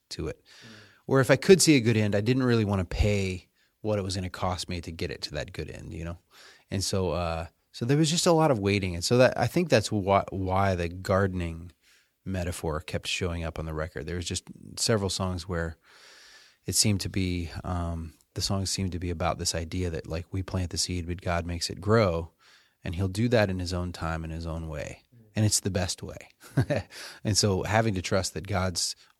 to it or mm-hmm. if i could see a good end i didn't really want to pay what it was going to cost me to get it to that good end you know and so uh so there was just a lot of waiting, and so that I think that's why, why the gardening metaphor kept showing up on the record. There was just several songs where it seemed to be um, the songs seemed to be about this idea that like we plant the seed, but God makes it grow, and He'll do that in His own time, in His own way, mm-hmm. and it's the best way. and so having to trust that God's